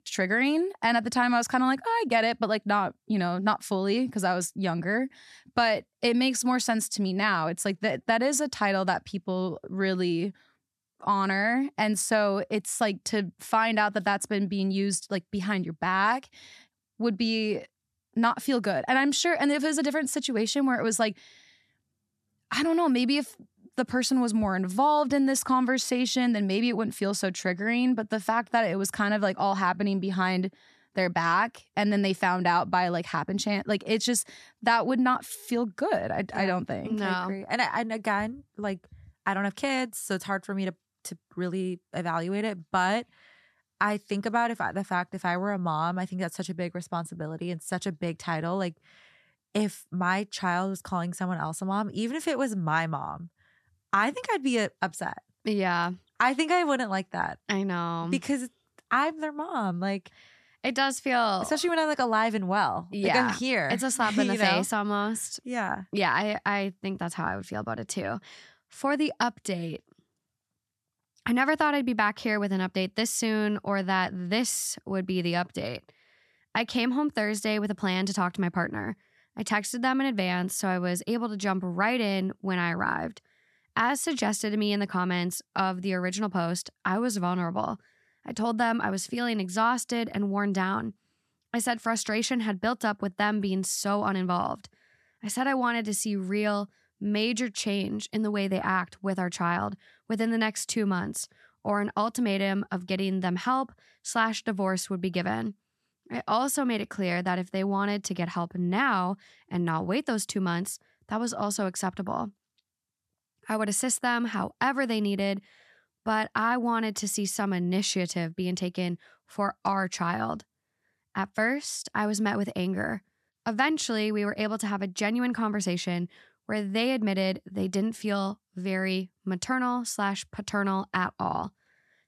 triggering. And at the time I was kind of like, oh, I get it, but like not, you know, not fully because I was younger. But it makes more sense to me now. It's like that that is a title that people really honor. And so it's like to find out that that's been being used like behind your back would be not feel good. And I'm sure. And if it was a different situation where it was like, I don't know, maybe if. The person was more involved in this conversation, then maybe it wouldn't feel so triggering. But the fact that it was kind of like all happening behind their back and then they found out by like happen chance like it's just that would not feel good. I, yeah. I don't think. No, I agree. and I, and again, like I don't have kids, so it's hard for me to, to really evaluate it. But I think about if I, the fact if I were a mom, I think that's such a big responsibility and such a big title. Like if my child was calling someone else a mom, even if it was my mom. I think I'd be upset. Yeah. I think I wouldn't like that. I know. Because I'm their mom. Like, it does feel. Especially when I'm like alive and well. Yeah. Like I'm here. It's a slap in the face know? almost. Yeah. Yeah. I, I think that's how I would feel about it too. For the update, I never thought I'd be back here with an update this soon or that this would be the update. I came home Thursday with a plan to talk to my partner. I texted them in advance, so I was able to jump right in when I arrived. As suggested to me in the comments of the original post, I was vulnerable. I told them I was feeling exhausted and worn down. I said frustration had built up with them being so uninvolved. I said I wanted to see real, major change in the way they act with our child within the next two months, or an ultimatum of getting them help/slash divorce would be given. I also made it clear that if they wanted to get help now and not wait those two months, that was also acceptable i would assist them however they needed but i wanted to see some initiative being taken for our child at first i was met with anger eventually we were able to have a genuine conversation where they admitted they didn't feel very maternal slash paternal at all